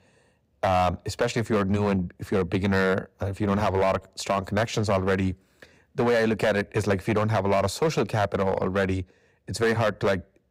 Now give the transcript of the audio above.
um, especially if you're new and if you're a beginner if you don't have a lot of strong connections already the way i look at it is like if you don't have a lot of social capital already it's very hard to like